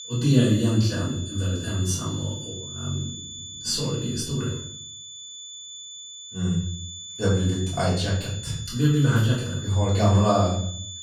Och det är egentligen en väldigt ensam och, och um, sorglig historia. Mm. Vi, har blivit Vi har blivit hijackade. Vi har gamla